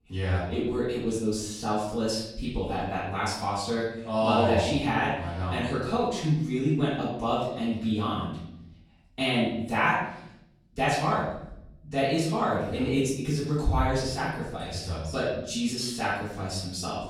Yeah. It were it was those selfless people, that, that last foster oh, mother that she had I know. and her coach who really went above and beyond. And that that's hard. That is hard. Yeah. And it's because it, it requires a sacrifice. It does. But Jesus sacrificed himself.